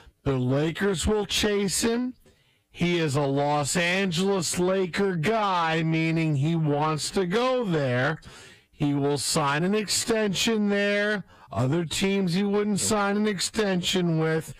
The Lakers will chase him. He is a Los Angeles Laker guy, meaning he wants to go there. He will sign an extension there. Other teams he wouldn't sign an extension with,